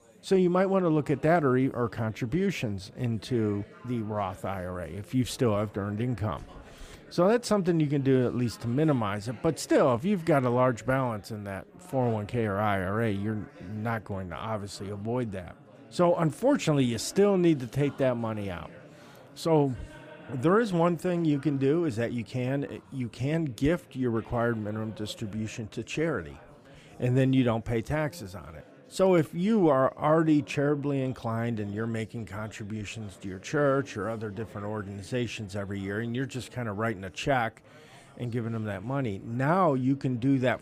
So, you might want to look at that or contributions into the Roth IRA if you still have earned income. So that's something you can do at least to minimize it, but still if you've got a large balance in that 401k or IRA, you're not going to obviously avoid that. So unfortunately, you still need to take that money out. So there is one thing you can do is that you can you can gift your required minimum distribution to charity and then you don't pay taxes on it. So, if you are already charitably inclined and you're making contributions to your church or other different organizations every year, and you're just kind of writing a check and giving them that money, now you can do that